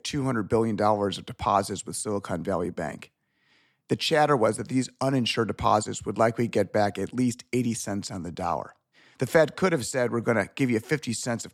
$200 billion of deposits with Silicon Valley Bank. The chatter was that these uninsured deposits would likely get back at least 80 cents on the dollar. The Fed could have said, We're going to give you 50 cents of